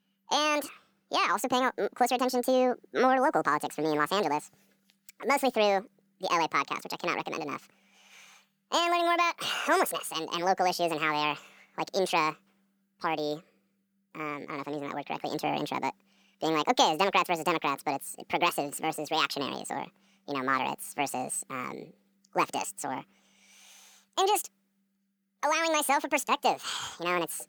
And yeah, also paying a closer attention to more local politics for me in Los Angeles. Mostly through the L.A. podcast, which I cannot recommend enough. And learning more about homelessness and, and local issues and how they're, like, intra-party. Um, I don't know if I'm using that word correctly, inter or intra, but being like, okay, it's Democrats versus Democrats, but it's progressives versus reactionaries, or, you know, moderates versus um, leftists or... And just allowing myself a perspective, you know and it's